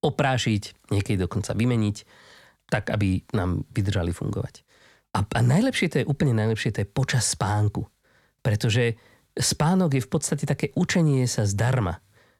oprášiť, niekedy dokonca vymeniť, tak, aby nám vydržali fungovať. A najlepšie to je, úplne najlepšie, to je počas spánku. Pretože spánok je v podstate také učenie sa zdarma.